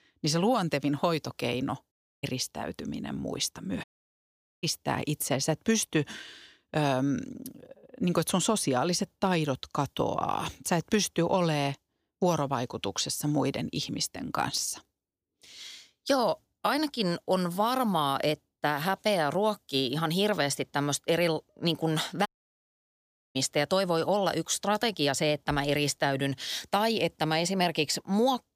Niin se luontevin hoitokeino eristäytyminen muista myös. eristää itseäsi. Sä et pysty, että ähm, niin sun sosiaaliset taidot katoaa. Sä et pysty olemaan vuorovaikutuksessa muiden ihmisten kanssa. Joo, ainakin on varmaa, että että häpeä ruokkii ihan hirveästi tämmöistä eri niin kuin välttelykäyttäytymistä, ja toivoi olla yksi strategia se, että mä eristäydyn, tai että mä esimerkiksi